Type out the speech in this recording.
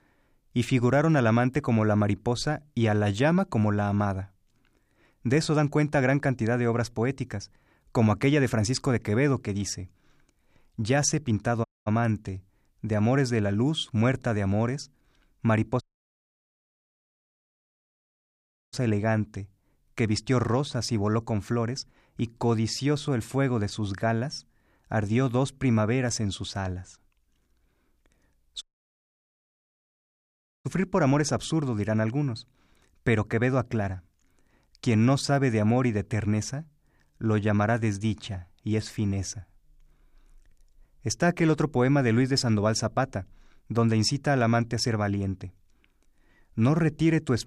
y figuraron al amante como la mariposa y a la llama como la amada. De eso dan cuenta gran cantidad de obras poéticas, como aquella de Francisco de Quevedo que dice, Yace pintado amante, de amores de la luz, muerta de amores, mariposa elegante, que vistió rosas y voló con flores, y codicioso el fuego de sus galas, ardió dos primaveras en sus alas. Sufrir por amor es absurdo, dirán algunos, pero Quevedo aclara, quien no sabe de amor y de terneza, lo llamará desdicha y es fineza. Está aquel otro poema de Luis de Sandoval Zapata, donde incita al amante a ser valiente. No retire tu